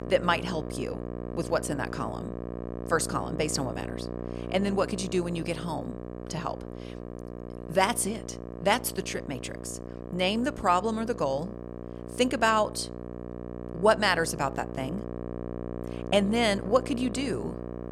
That might help you with what's in that column, first column, based on what matters. And then, what could you do when you get home to help? That's it. That's the trip matrix. Name the problem or the goal. Think about what matters about that thing. And then, what could you do